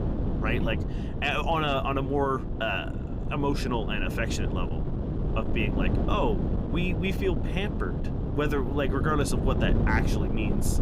right mm-hmm. like on a on a more uh, emotional and affectionate level of being like, oh, we we feel pampered, whether like, regardless of what that actually means